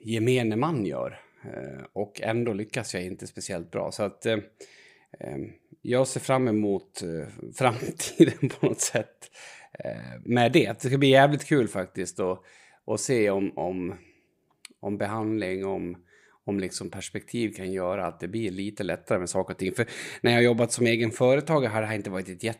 gemene man gör. Och ändå lyckas jag inte speciellt bra. Så att... Jag ser fram emot framtiden på något sätt med det. Det ska bli jävligt kul faktiskt att och, och se om, om, om behandling, om, om liksom perspektiv kan göra att det blir lite lättare med saker och ting. För när jag har jobbat som egen företagare har det här inte varit ett